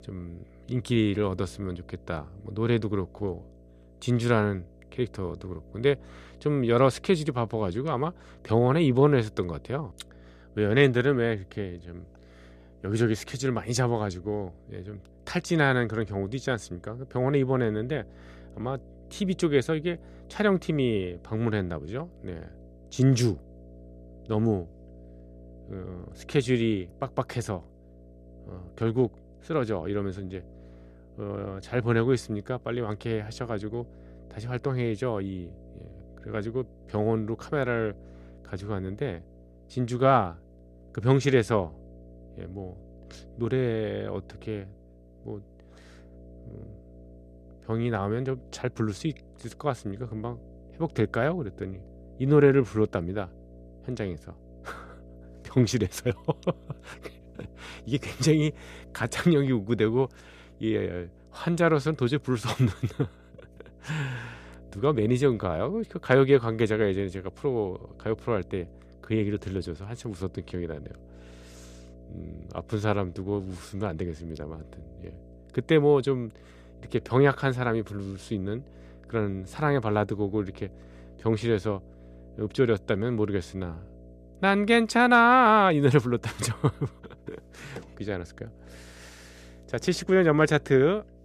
좀 인기를 얻었으면 좋겠다 뭐 노래도 그렇고 진주라는 캐릭터도 그렇고 근데 좀 여러 스케줄이 바빠가지고 아마 병원에 입원을 했었던 것 같아요 왜뭐 연예인들은 왜 이렇게 좀 여기저기 스케줄을 많이 잡아가지고 예좀 탈진하는 그런 경우도 있지 않습니까? 병원에 입원했는데 아마 TV 쪽에서 이게 촬영 팀이 방문했나 보죠. 네, 진주 너무 어, 스케줄이 빡빡해서 어, 결국 쓰러져 이러면서 이제 어, 잘 보내고 있습니까? 빨리 완쾌하셔가지고 다시 활동해야죠이 예. 그래가지고 병원로 으 카메라를 가지고 왔는데 진주가 그 병실에서 예, 뭐 노래 어떻게 뭐, 병이 나오면 좀잘 부를 수 있을 것 같습니까? 금방 회복될까요? 그랬더니 이 노래를 불렀답니다. 현장에서 병실에서요. 이게 굉장히 가창력이 우구되고, 예, 환자로서는 도저히 부를 수 없는 누가 매니저인가요? 그 가요계 관계자가 예전에 제가 프로 가요프로 할때그 얘기를 들려줘서 한참 웃었던 기억이 나네요. 음, 아픈 사람 두고 웃으면 안 되겠습니다만 하여튼 예. 그때 뭐좀 이렇게 병약한 사람이 부를 수 있는 그런 사랑의 발라드곡을 이렇게 병실에서 읊조렸다면 모르겠으나 난 괜찮아 이 노래 불렀다면좀그지 않았을까요? 자 79년 연말차트